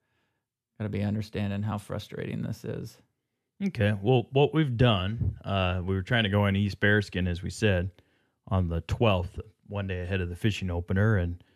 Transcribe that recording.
Gotta be understanding how frustrating this is. Okay. Well, what we've done, uh, we were trying to go in East Bearskin, as we said, on the twelfth, one day ahead of the fishing opener. And